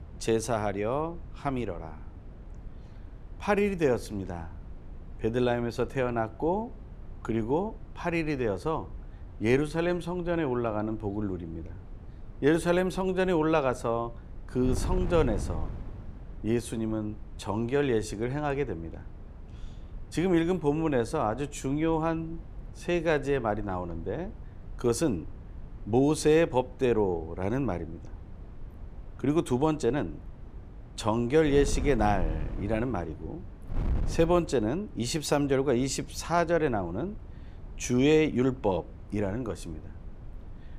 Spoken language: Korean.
제사하려 함이러라. 8일이 되었습니다. 베들라임에서 태어났고, 그리고 8일이 되어서 예루살렘 성전에 올라가는 복을 누립니다. 예루살렘 성전에 올라가서 그 성전에서 예수님은 정결 예식을 행하게 됩니다. 지금 읽은 본문에서 아주 중요한 세 가지의 말이 나오는데 그것은 모세의 법대로라는 말입니다. 그리고 두 번째는 정결 예식의 날이라는 말이고 세 번째는 23절과 24절에 나오는 주의 율법이라는 것입니다.